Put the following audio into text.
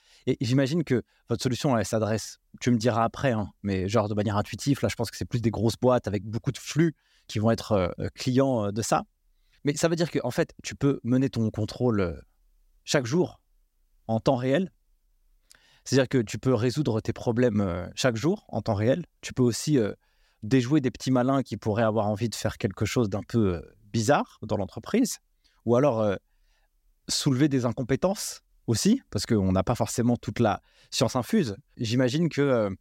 Et j'imagine que votre solution, elle s'adresse, tu me diras après, hein, mais genre de manière intuitive, là, je pense que c'est plus des grosses boîtes avec beaucoup de flux qui vont être euh, clients euh, de ça. Mais ça veut dire qu'en en fait, tu peux mener ton contrôle euh, chaque jour en temps réel, c'est-à-dire que tu peux résoudre tes problèmes chaque jour en temps réel. Tu peux aussi euh, déjouer des petits malins qui pourraient avoir envie de faire quelque chose d'un peu bizarre dans l'entreprise, ou alors euh, soulever des incompétences aussi, parce qu'on n'a pas forcément toute la science infuse. J'imagine que euh,